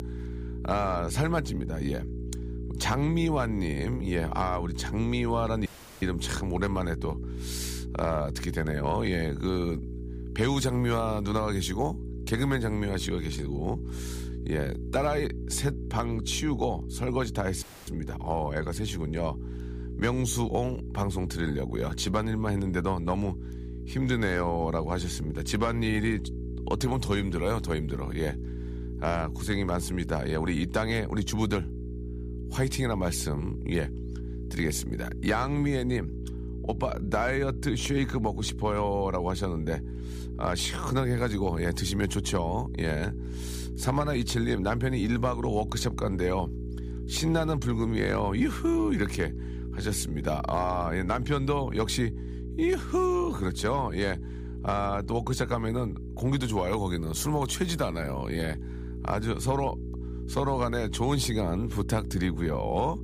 아, 살만집니다 예. 장미화님, 예, 아, 우리 장미화란 이름 참 오랜만에 또, 아, 듣게 되네요. 예, 그, 배우 장미화 누나가 계시고, 개그맨 장미화씨가 계시고, 예, 딸 아이 셋방 치우고 설거지 다 했습니다. 어, 애가 셋이군요. 명수옹 방송 드리려고요. 집안일만 했는데도 너무, 힘드네요라고 하셨습니다. 집안일이 어떻게 보면 더 힘들어요? 더 힘들어. 예. 아, 고생이 많습니다. 예. 우리 이 땅에 우리 주부들 화이팅이라는 말씀 예. 드리겠습니다. 양미애 님, 오빠 다이어트 쉐이크 먹고 싶어요라고 하셨는데 아, 시원하게 해 가지고 예, 드시면 좋죠. 예. 사만아 이칠 님, 남편이 1박으로워크숍 간대요. 신나는 불금이에요. 유후 이렇게 하셨습니다. 아, 예, 남편도 역시 이후 그렇죠. 예. 아, 또, 워크샷 가면은, 공기도 좋아요, 거기는. 술 먹어, 취지도 않아요. 예. 아주, 서로, 서로 간에 좋은 시간 부탁드리고요.